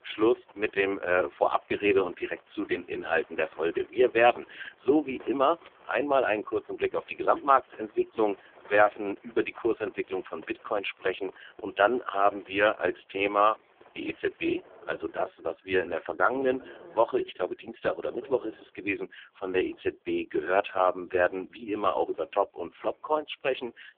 Schluss mit dem äh, Vorabgerede und direkt zu den Inhalten der Folge. Wir werden so wie immer einmal einen kurzen Blick auf die Gesamtmarktentwicklung werfen, über die Kursentwicklung von Bitcoin sprechen und dann haben wir als Thema die EZB. Also das, was wir in der vergangenen Woche, ich glaube Dienstag oder Mittwoch ist es gewesen, von der EZB gehört haben, werden wie immer auch über Top und Flopcoins sprechen.